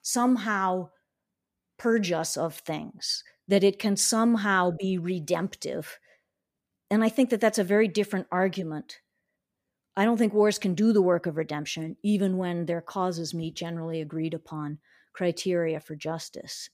somehow purge us of things, that it can somehow be redemptive. And I think that that's a very different argument. I don't think wars can do the work of redemption, even when their causes meet generally agreed upon criteria for justice.